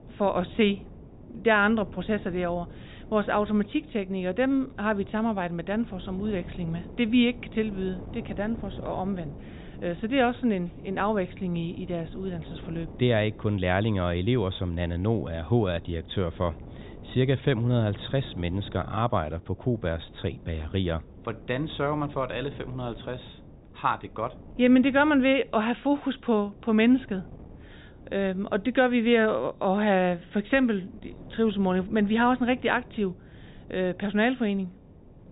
for at se, der er andre processer derovre. Vores automatikteknikker, dem har vi et samarbejde med Danfoss om udveksling med. Det vi ikke kan tilbyde, det kan Danfoss og omvendt. Så det er også en, en afveksling i, deres uddannelsesforløb. Det er ikke kun lærlinge og elever, som Nana no er HR-direktør for. Cirka 550 mennesker arbejder på Kobærs tre bagerier. Hvordan sørger man for, at alle 550 har det godt? Jamen det gør man ved at have fokus på, på mennesket. Og det gør vi ved at have for eksempel trivselmåling, men vi har også en rigtig aktiv personalforening,